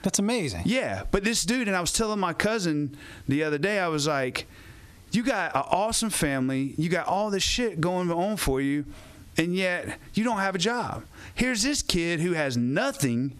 That's amazing. Yeah. But this dude, and I was telling my cousin the other day, I was like, You got an awesome family. You got all this shit going on for you, and yet you don't have a job. Here's this kid who has nothing,